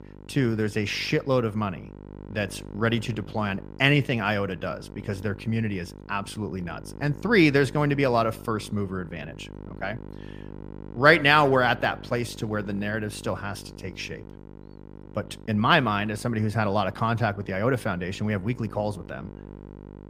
Two, there's a shitload of money that's ready to deploy on anything iota does because their community is absolutely nuts and three there's going to be a lot of first mover advantage okay right now we're at that place to where the narrative still has to take shape but in my mind as somebody who's had a lot of contact with the iota foundation we have weekly calls with them